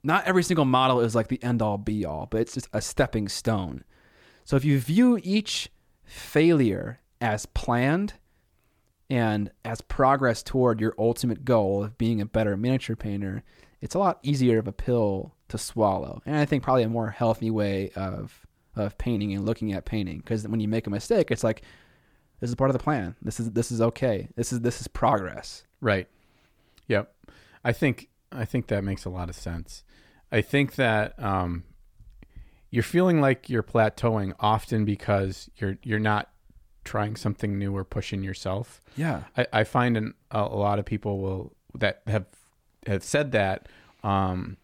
not every single model is like the end all be all but it's just a stepping stone so if you view each failure as planned and as progress toward your ultimate goal of being a better miniature painter, it's a lot easier of a pill to swallow. And I think probably a more healthy way of of painting and looking at painting cuz when you make a mistake, it's like this is part of the plan. This is this is okay. This is this is progress. Right. Yep. I think I think that makes a lot of sense. I think that um you're feeling like you're plateauing often because you're you're not trying something new or pushing yourself. Yeah, I, I find a a lot of people will that have have said that, um,